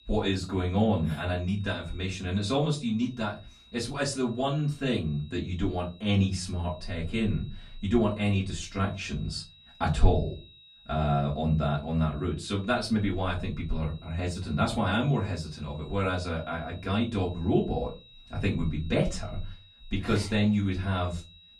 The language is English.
what is going on, and i need that information, and it's almost you need that. It's, it's the one thing that you don't want any smart tech in. you don't want any distractions at all uh, on, that, on that route. so that's maybe why i think people are, are hesitant. that's why i'm more hesitant of it, whereas a, a guide dog robot, i think, would be better, because then you would have